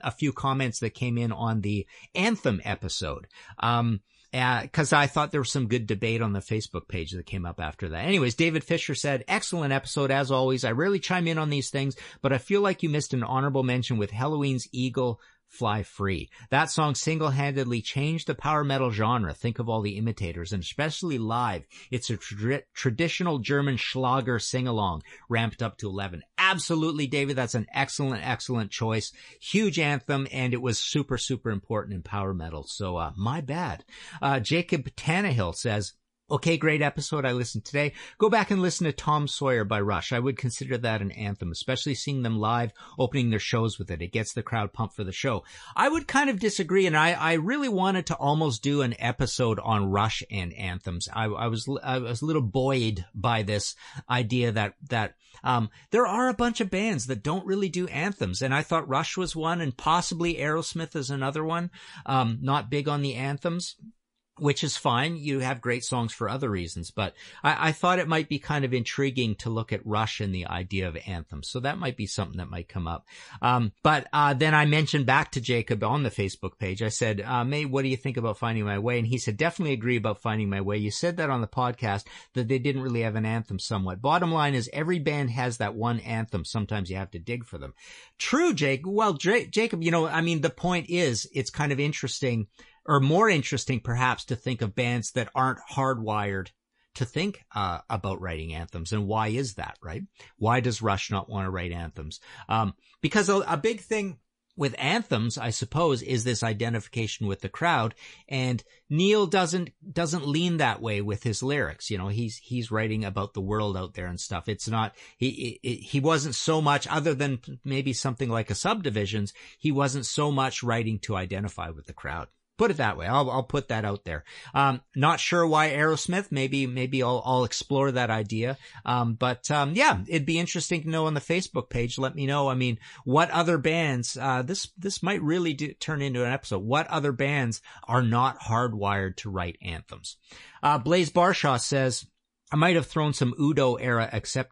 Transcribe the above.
a few comments that came in on the anthem episode because um, uh, i thought there was some good debate on the facebook page that came up after that anyways david fisher said excellent episode as always i rarely chime in on these things but i feel like you missed an honorable mention with halloween's eagle Fly free. That song single handedly changed the power metal genre. Think of all the imitators, and especially live. It's a tra- traditional German Schlager sing along, ramped up to 11. Absolutely, David. That's an excellent, excellent choice. Huge anthem, and it was super, super important in power metal. So, uh, my bad. Uh, Jacob Tannehill says, Okay, great episode. I listened today. Go back and listen to Tom Sawyer by Rush. I would consider that an anthem, especially seeing them live opening their shows with it. It gets the crowd pumped for the show. I would kind of disagree, and I, I really wanted to almost do an episode on Rush and anthems. I, I, was, I was a little buoyed by this idea that, that um, there are a bunch of bands that don't really do anthems, and I thought Rush was one, and possibly Aerosmith is another one, um, not big on the anthems. Which is fine. You have great songs for other reasons, but I, I thought it might be kind of intriguing to look at Rush and the idea of anthems. So that might be something that might come up. Um, but uh, then I mentioned back to Jacob on the Facebook page, I said, uh, May, what do you think about Finding My Way? And he said, Definitely agree about Finding My Way. You said that on the podcast, that they didn't really have an anthem somewhat. Bottom line is, every band has that one anthem. Sometimes you have to dig for them. True, Jake. Well, J- Jacob, you know, I mean, the point is, it's kind of interesting. Or more interesting, perhaps, to think of bands that aren't hardwired to think uh, about writing anthems, and why is that? Right? Why does Rush not want to write anthems? Um, because a, a big thing with anthems, I suppose, is this identification with the crowd, and Neil doesn't doesn't lean that way with his lyrics. You know, he's he's writing about the world out there and stuff. It's not he he he wasn't so much other than maybe something like a subdivisions. He wasn't so much writing to identify with the crowd. Put it that way. I'll, I'll put that out there. Um, not sure why Aerosmith. Maybe maybe I'll, I'll explore that idea. Um, but um, yeah, it'd be interesting to know on the Facebook page. Let me know. I mean, what other bands, uh, this this might really do, turn into an episode. What other bands are not hardwired to write anthems? Uh, Blaze Barshaw says, I might have thrown some Udo era